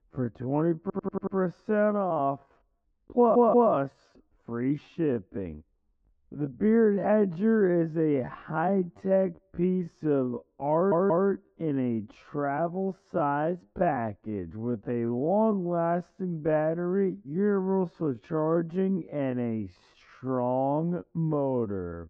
for 20% off plus free shipping. The Beard Hedger is a high tech piece of art in a travel size package with a long lasting battery, universal charging, and a strong motor.